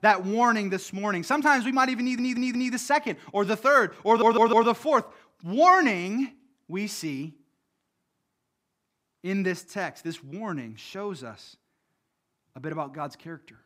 that warning this morning. Sometimes we might even need the second or the third or the fourth warning we see in this text. This warning shows us a bit about God's character.